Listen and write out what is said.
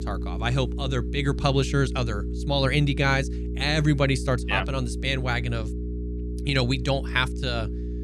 tarkov i hope other bigger publishers other smaller indie guys everybody starts yeah. hopping on this bandwagon of you know we don't have to